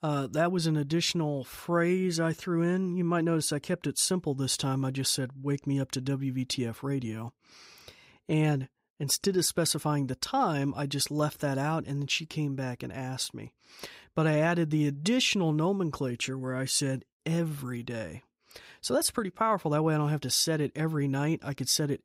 that was an additional phrase I threw in. You might notice I kept it simple this time. I just said wake me up to WVTF Radio, and instead of specifying the time, I just left that out. And then she came back and asked me, but I added the additional nomenclature where I said every day. So that's pretty powerful. That way, I don't have to set it every night. I could set it